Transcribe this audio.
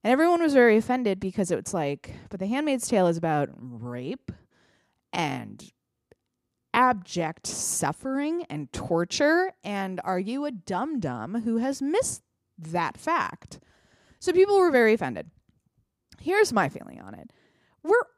And everyone was very offended because it was like, but the Handmaid's Tale is about rape and abject suffering and torture. And are you a dum dum who has missed that fact? So, people were very offended. Here's my feeling on it. We're